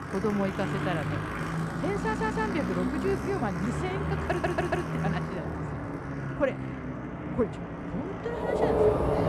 子供を生かせたらね1369万2000円かかるって話なんですよこれこれ本当の話なんですよ